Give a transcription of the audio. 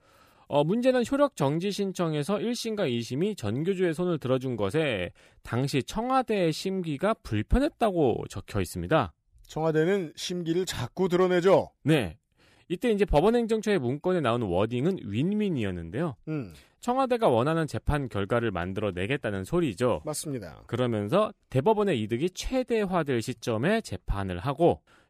어 문제는 효력 정지 신청에서 1심과 2심이 전교조의 손을 들어준 것에 당시 청와대의 심기가 불편했다고 적혀 있습니다. 청와대는 심기를 자꾸 드러내죠. 네. 이때 이제 법원행정처의 문건에 나온 워딩은 윈윈이었는데요. 음 청와대가 원하는 재판 결과를 만들어 내겠다는 소리죠. 맞습니다. 그러면서 대법원의 이득이 최대화될 시점에 재판을 하고